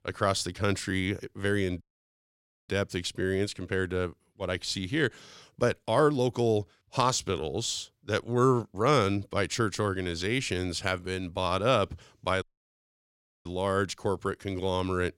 across the country, very in-depth experience compared to what I see here. But our local hospitals that were run by church organizations have been bought up by large corporate conglomerate